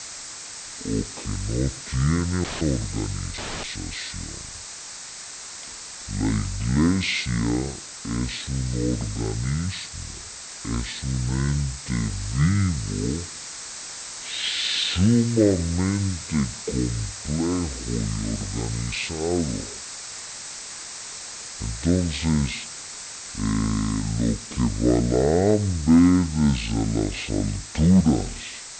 o que no tiene organización. La iglesia es un organismo, es un ente vivo sumamente complejo y organizado. Entonces, eh, lo que Balaam ve desde las alturas